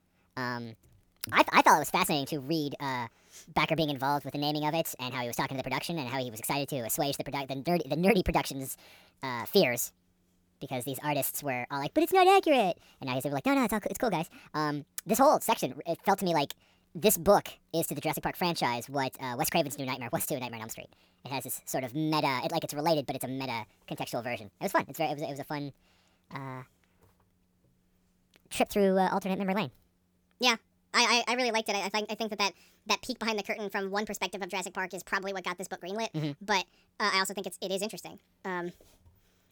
Um, I I felt it was fascinating to read. uh Backer being involved with the naming of it, and how he was talking to the production, and how he was excited to assuage the product, the nerdy the nerdy production's uh, fears, because these artists were all like, "But it's not accurate!" And now he's able to be like, "No, no, it's all co- it's cool, guys." Um, this whole section it felt to me like this book is to the Jurassic Park franchise what uh, Wes Craven's New Nightmare was to a Nightmare on Elm Street. It has this sort of meta, it like it's related, but it's a meta contextual version. It was fun. It's very. It was it was a fun uh trip through uh, alternate memory lane. Yeah, I I, I really liked it. I, I think I think that, that that peek behind the curtain from one perspective of Jurassic Park is probably what got this book greenlit. Mm-hmm. But uh, I also think it's it is interesting. Um